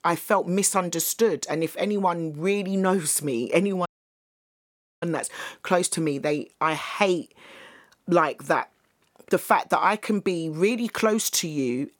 I felt misunderstood. And if anyone really knows me, anyone that's close to me, they, I hate like that. The fact that I can be really close to you